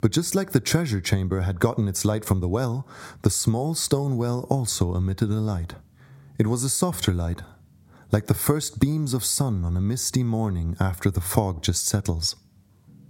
but just like the treasure chamber had gotten its light from the well, the small stone well also emitted a light. It was a softer light, like the first beams of sun on a misty morning after the fog just settles.